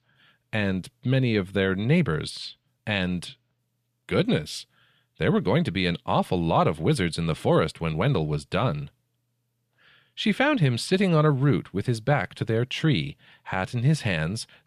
and many of their neighbors, and-goodness! there were going to be an awful lot of wizards in the forest when Wendell was done. She found him sitting on a root with his back to their tree, hat in his hands,